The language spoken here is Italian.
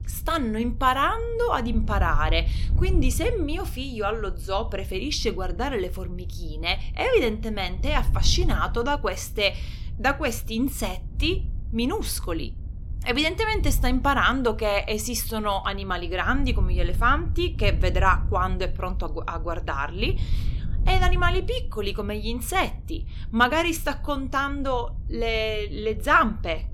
Stanno imparando ad imparare. Quindi, se mio figlio allo zoo preferisce guardare le formichine, evidentemente è affascinato da, queste, da questi insetti minuscoli. Evidentemente sta imparando che esistono animali grandi come gli elefanti, che vedrà quando è pronto a, gu- a guardarli, ed animali piccoli come gli insetti. Magari sta contando le, le zampe